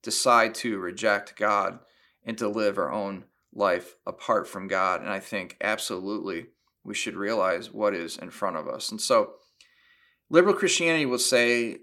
decide to reject God and to live our own life apart from God? And I think absolutely we should realize what is in front of us. And so, liberal Christianity will say